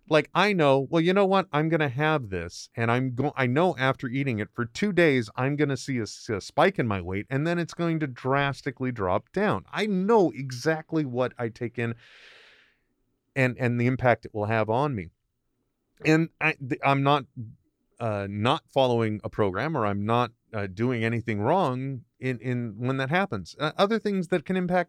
like i know well you know what i'm going to have this and i'm going i know after eating it for two days i'm going to see a, a spike in my weight and then it's going to drastically drop down i know exactly what i take in and, and the impact it will have on me, and I, th- I'm not uh, not following a program, or I'm not uh, doing anything wrong in in when that happens. Uh, other things that can